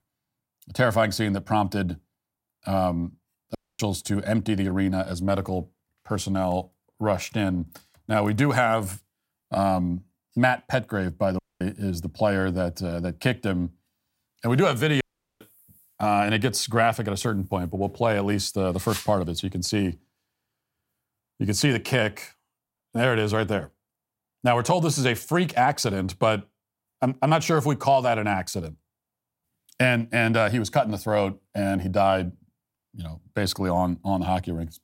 a terrifying scene that prompted. Um, Officials to empty the arena as medical personnel rushed in. Now, we do have um, Matt Petgrave, by the way, is the player that uh, that kicked him. And we do have video it, uh, and it gets graphic at a certain point, but we'll play at least uh, the first part of it so you can see. You can see the kick. There it is right there. Now, we're told this is a freak accident, but I'm, I'm not sure if we call that an accident. And and uh, he was cut in the throat and he died. You know, basically on on the hockey rink, it's a